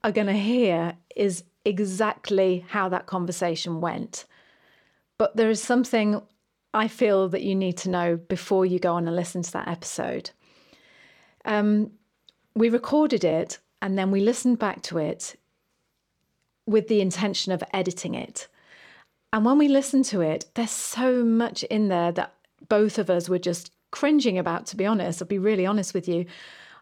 are going to hear is exactly how that conversation went but there is something i feel that you need to know before you go on and listen to that episode um we recorded it and then we listened back to it, with the intention of editing it. And when we listened to it, there's so much in there that both of us were just cringing about. To be honest, I'll be really honest with you,